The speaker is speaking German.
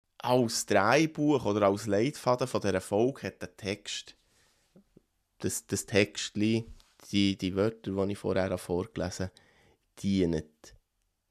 aus drei oder aus Leitfaden von dieser Erfolg hat der Text, das, das Text, die, die Wörter, die ich vorher vorgelesen die dienen.